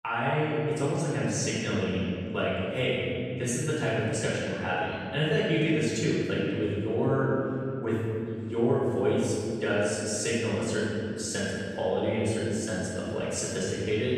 I it's almost like I'm signaling like, hey, this is the type of discussion we're having. And I feel like you do this too with like with your with your voice does signal a certain sense of quality and a certain sense of like